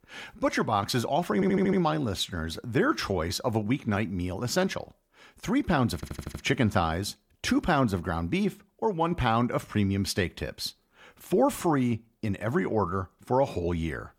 butcherbox is offering my listeners their choice of a weeknight meal essential 3 pounds of chicken thighs 2 pounds of ground beef or 1 pound of premium steak tips for free in every order for a whole year